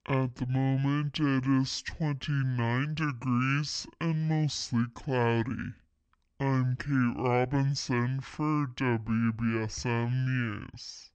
At the moment, it is 29 degrees and mostly cloudy. I'm Kate Robinson for WBSM News.